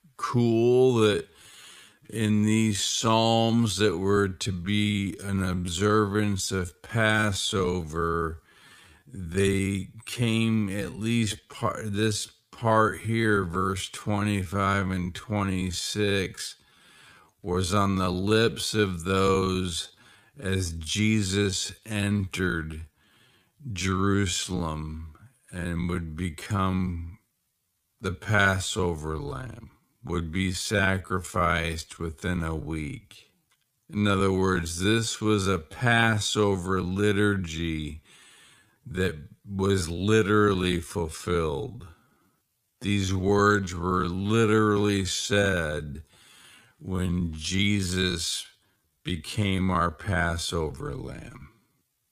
cool that in these psalms that were to be an observance of passover they came at least part, this part here verse 25 and 26 was on the lips of those as jesus entered jerusalem and would become the passover lamb would be sacrificed within a week in other words this was a passover liturgy that was literally fulfilled these words were literally said when jesus became our passover lamb